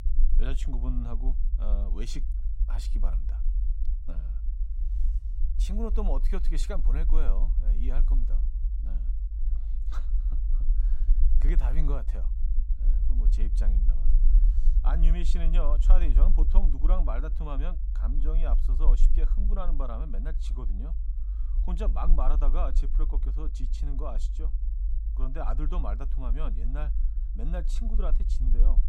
여자친구분하고, 어, 외식 하시기 바랍니다. 예. 친구는 또뭐 어떻게 어떻게 시간 보낼 거예요. 예, 이해할 겁니다. 예. 그게 답인 것 같아요. 네, 그뭐제 입장입니다만 안 유미 씨는요, 차디 저는 보통 누구랑 말다툼하면 감정이 앞서서 쉽게 흥분하는 바람에 맨날 지거든요. 혼자 막 말하다가 제풀에 꺾여서 지치는 거 아시죠? 그런데 아들도 말다툼하면 옛날 맨날 친구들한테 진대요.